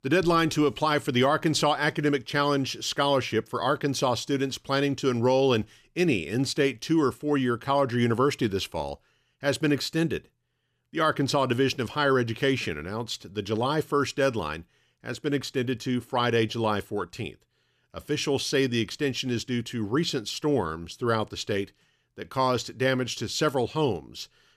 The deadline to apply for the Arkansas Academic Challenge Scholarship for Arkansas students planning to enroll in any in state two or four year college or university this fall has been extended. The Arkansas Division of Higher Education announced the July 1st deadline has been extended to Friday, July 14th. Officials say the extension is due to recent storms throughout the state that caused damage to several homes